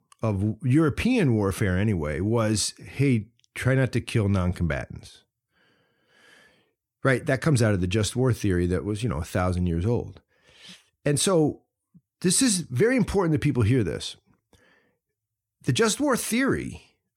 of european warfare anyway was hey try not to kill noncombatants right that comes out of the just war theory that was you know a thousand years old and so this is very important that people hear this. The just war theory,